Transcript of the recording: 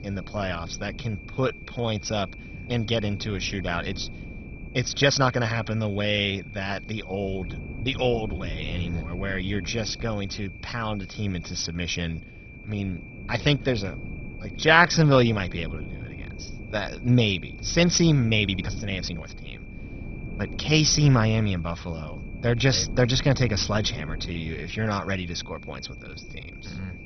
in the playoffs, that can put points up and get into a shootout. It's it's just not gonna happen the way that the old the old way anymore, mm-hmm. where you're just going to pound a team into submission. I mean, I think there's a like Jacksonville you might be able to do it against. That maybe. Cincy, maybe, because it's an AFC North team. But KC, Miami and Buffalo, they're just they're just gonna take a sledgehammer to you if you're not ready to score points with those teams.